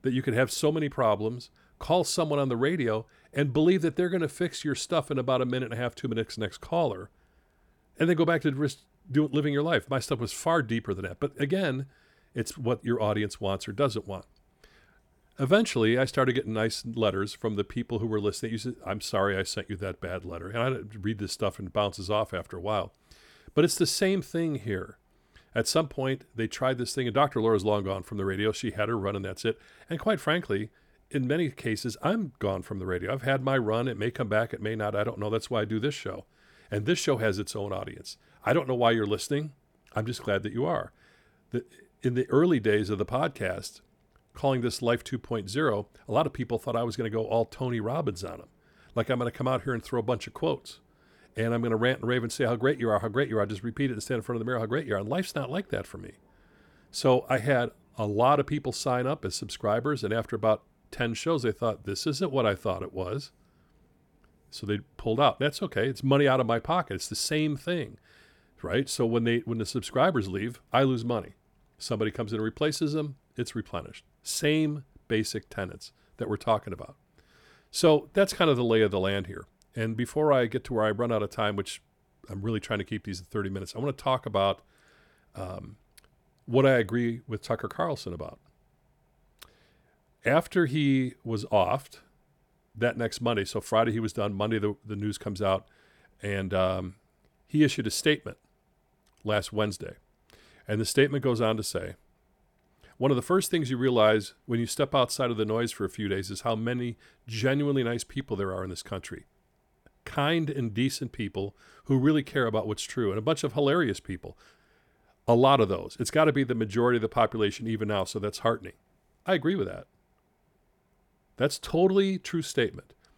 that you can have so many problems, call someone on the radio, and believe that they're going to fix your stuff in about a minute and a half, two minutes. Next caller, and then go back to living your life. My stuff was far deeper than that. But again, it's what your audience wants or doesn't want. Eventually, I started getting nice letters from the people who were listening. You said, I'm sorry I sent you that bad letter. And I read this stuff and it bounces off after a while. But it's the same thing here. At some point, they tried this thing, and Dr. Laura's long gone from the radio. She had her run, and that's it. And quite frankly, in many cases, I'm gone from the radio. I've had my run. It may come back. It may not. I don't know. That's why I do this show. And this show has its own audience. I don't know why you're listening. I'm just glad that you are. In the early days of the podcast, calling this life 2.0, a lot of people thought I was gonna go all Tony Robbins on them. Like I'm gonna come out here and throw a bunch of quotes. And I'm gonna rant and rave and say how great you are, how great you are. Just repeat it and stand in front of the mirror, how great you are. And life's not like that for me. So I had a lot of people sign up as subscribers and after about 10 shows they thought, this isn't what I thought it was. So they pulled out. That's okay. It's money out of my pocket. It's the same thing. Right? So when they when the subscribers leave, I lose money. Somebody comes in and replaces them, it's replenished same basic tenets that we're talking about so that's kind of the lay of the land here and before i get to where i run out of time which i'm really trying to keep these 30 minutes i want to talk about um, what i agree with tucker carlson about after he was off that next monday so friday he was done monday the, the news comes out and um, he issued a statement last wednesday and the statement goes on to say one of the first things you realize when you step outside of the noise for a few days is how many genuinely nice people there are in this country. Kind and decent people who really care about what's true and a bunch of hilarious people. A lot of those. It's got to be the majority of the population even now, so that's heartening. I agree with that. That's totally true statement.